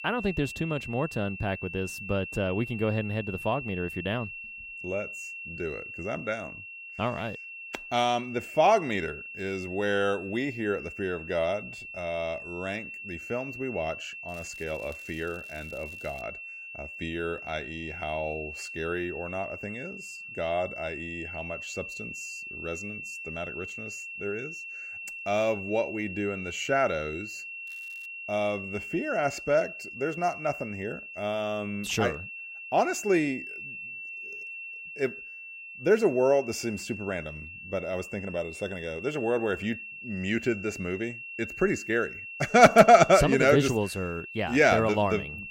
I don't think there's too much more to unpack with this, but uh, we can go ahead and head to the fog meter if you're down. Let's do it. Because I'm down. All right. Um, the fog meter is where we here at the fear of God uh, rank the films we watch on a scale of fear and of God. Uh, fear i.e how scary or not a thing is god i.e how much substance resonance thematic richness there is of what we do in the shadows of uh, the fear aspect there's not nothing here um sure I, honestly it there's a world that seems super random, but I was thinking about it a second ago. There's a world where if you muted this movie, it's pretty scary. Some of you know, the visuals just, are, yeah, yeah they're the, alarming. The,